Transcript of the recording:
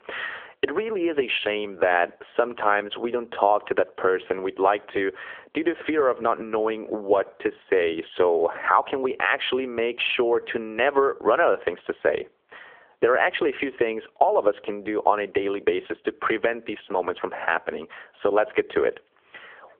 It really is a shame that sometimes we don't talk to that person we'd like to due to fear of not knowing what to say. So, how can we actually make sure to never run out of things to say? There are actually a few things all of us can do on a daily basis to prevent these moments from happening. So let's get to it.